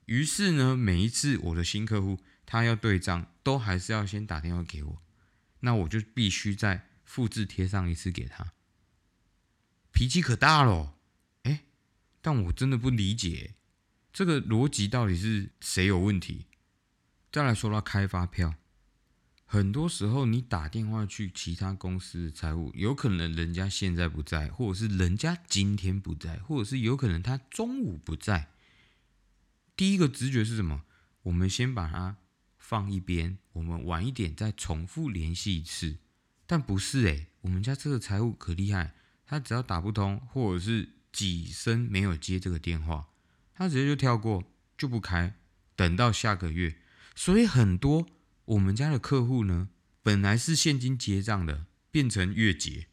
于是呢，每一次我的新客户他要对账，都还是要先打电话给我，那我就必须再复制贴上一次给他。脾气可大了，哎，但我真的不理解这个逻辑到底是谁有问题。再来说到开发票，很多时候你打电话去其他公司的财务，有可能人家现在不在，或者是人家今天不在，或者是有可能他中午不在。第一个直觉是什么？我们先把它放一边，我们晚一点再重复联系一次。但不是，哎，我们家这个财务可厉害。他只要打不通，或者是几声没有接这个电话，他直接就跳过，就不开，等到下个月。所以很多我们家的客户呢，本来是现金结账的，变成月结